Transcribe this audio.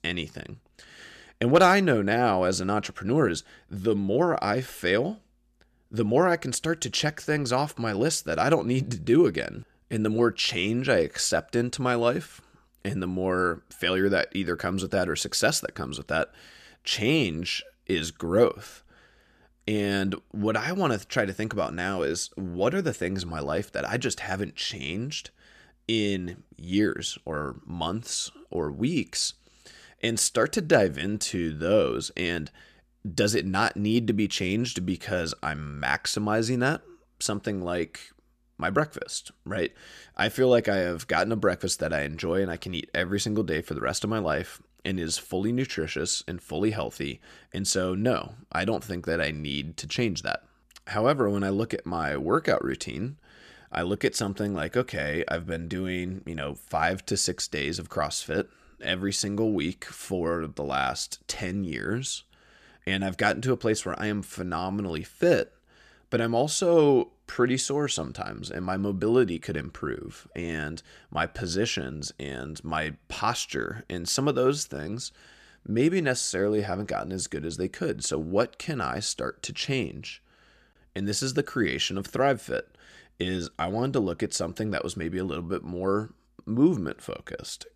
anything and what I know now as an entrepreneur is the more I fail, the more I can start to check things off my list that I don't need to do again. And the more change I accept into my life, and the more failure that either comes with that or success that comes with that, change is growth. And what I want to try to think about now is what are the things in my life that I just haven't changed in years or months or weeks? and start to dive into those and does it not need to be changed because I'm maximizing that something like my breakfast right i feel like i have gotten a breakfast that i enjoy and i can eat every single day for the rest of my life and is fully nutritious and fully healthy and so no i don't think that i need to change that however when i look at my workout routine i look at something like okay i've been doing you know 5 to 6 days of crossfit every single week for the last 10 years and i've gotten to a place where i am phenomenally fit but i'm also pretty sore sometimes and my mobility could improve and my positions and my posture and some of those things maybe necessarily haven't gotten as good as they could so what can i start to change and this is the creation of thrivefit is i wanted to look at something that was maybe a little bit more Movement focused?